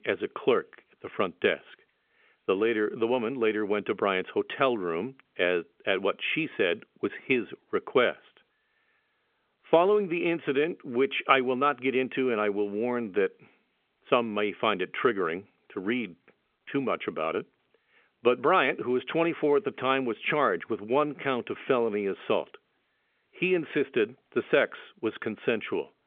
as a clerk at the front desk. The later, the woman later went to Bryant's hotel room as, at what she said was his request. Following the incident, which I will not get into, and I will warn that some may find it triggering to read too much about it but bryant who was 24 at the time was charged with one count of felony assault he insisted the sex was consensual